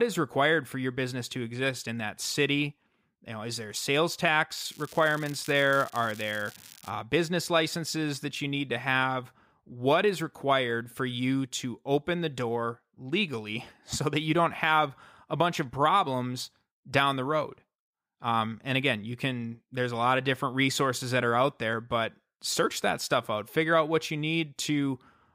is required for your business to exist in that city? You know, is there sales tax requirements there? Are there uh, business licenses that you need to have? What is required for you to open the door legally so that you don't have a bunch of problems? Down the road, um, and again, you can there's a lot of different resources that are out there, but search that stuff out. Figure out what you need to